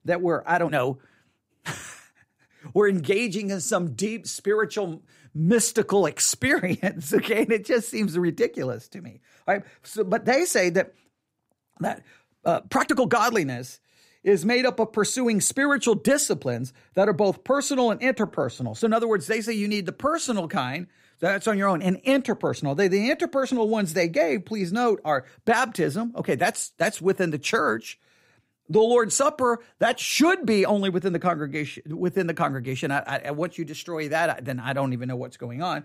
that we're, I don't know, we're engaging in some deep spiritual mystical experience. Okay, and it just seems ridiculous to me. All right? So but they say that that uh, practical godliness is made up of pursuing spiritual disciplines that are both personal and interpersonal so in other words they say you need the personal kind so that's on your own and interpersonal they the interpersonal ones they gave please note are baptism okay that's that's within the church the lord's supper that should be only within the congregation within the congregation I, I, once you destroy that then i don't even know what's going on